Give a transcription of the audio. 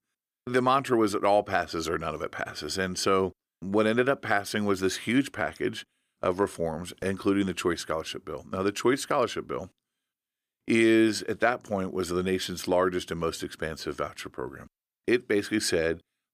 The mantra was, it "All passes or none of it passes." And so, what ended up passing was this huge package of reforms, including the Choice Scholarship Bill. Now, the Choice Scholarship Bill is at that point was the nation's largest and most expansive voucher program. It basically said